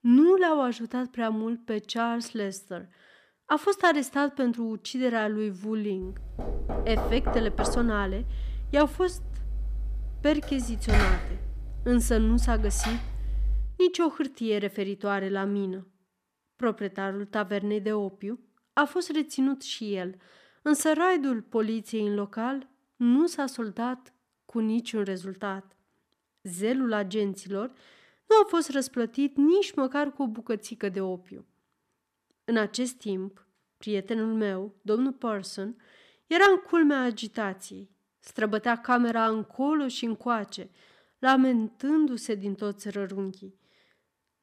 nu l-au ajutat prea mult pe Charles Lester. A fost arestat pentru uciderea lui Wuling. Efectele personale i-au fost percheziționate, însă nu s-a găsit nicio hârtie referitoare la mină. Proprietarul tavernei de opiu a fost reținut și el, însă raidul poliției în local nu s-a soldat cu niciun rezultat. Zelul agenților nu a fost răsplătit nici măcar cu o bucățică de opiu. În acest timp, prietenul meu, domnul Parson, era în culmea agitației, străbătea camera încolo și încoace, lamentându-se din toți rărunchii.